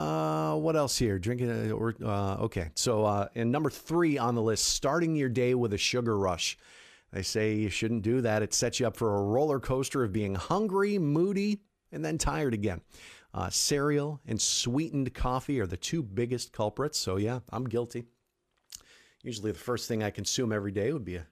what else here drinking uh, uh okay so uh and number three on the list starting your day with a sugar rush they say you shouldn't do that it sets you up for a roller coaster of being hungry moody and then tired again uh cereal and sweetened coffee are the two biggest culprits so yeah i'm guilty usually the first thing i consume every day would be a